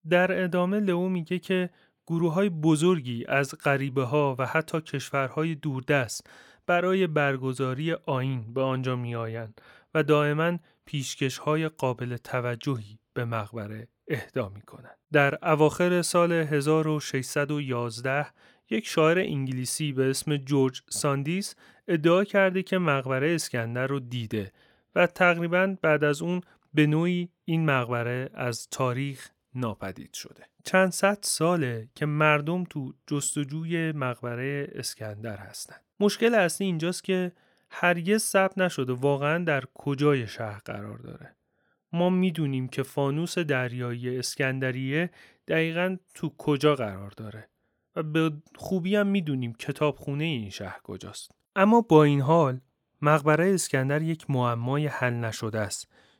در ادامه لئو میگه که گروه های بزرگی از غریبه ها و حتی کشورهای دوردست برای برگزاری آین به آنجا می و دائما پیشکش های قابل توجهی به مقبره اهدا می کنند. در اواخر سال 1611 یک شاعر انگلیسی به اسم جورج ساندیس ادعا کرده که مقبره اسکندر رو دیده و تقریبا بعد از اون به نوعی این مقبره از تاریخ ناپدید شده چند صد ساله که مردم تو جستجوی مقبره اسکندر هستند مشکل اصلی اینجاست که هر یه سب نشده واقعا در کجای شهر قرار داره ما میدونیم که فانوس دریایی اسکندریه دقیقا تو کجا قرار داره و به خوبی هم میدونیم کتاب خونه این شهر کجاست اما با این حال مقبره اسکندر یک معمای حل نشده است